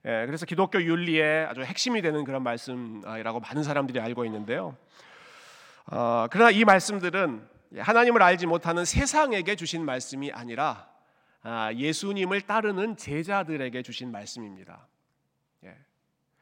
예, 그래서 기독교 윤리의 아주 핵심이 되는 그런 말씀이라고 많은 사람들이 알고 있는데요. 어, 그러나 이 말씀들은 하나님을 알지 못하는 세상에게 주신 말씀이 아니라 아, 예수님을 따르는 제자들에게 주신 말씀입니다. 예.